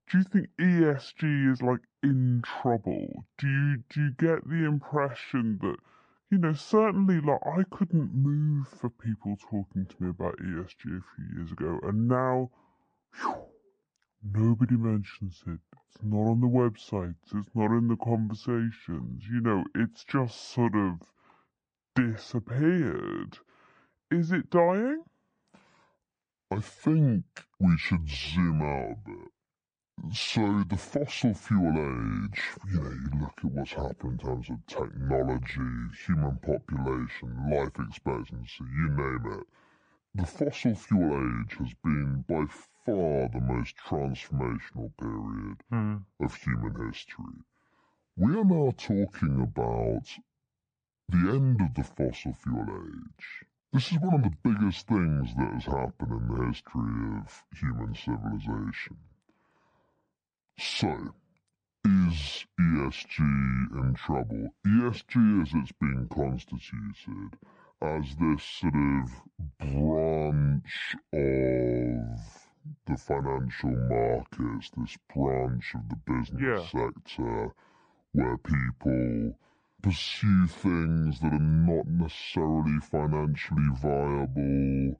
Do you think ESG is like in trouble do you do you get the impression that you know certainly like i couldn 't move for people talking to me about ESG a few years ago, and now whew, nobody mentions it it 's not on the websites it 's not in the conversations you know it 's just sort of disappeared. Is it dying I think we should zoom out a bit, so the fossil fuel age you know you look at what 's happened in terms of technology, human population, life expectancy, you name it. The fossil fuel age has been by far the most transformational period mm. of human history. We are now talking about the end of the fossil fuel age. This is one of the biggest things that has happened in the history of human civilization. So, is ESG in trouble? ESG, as it's been constituted, as this sort of branch of the financial markets, this branch of the business yeah. sector where people pursue things that are not necessarily financially viable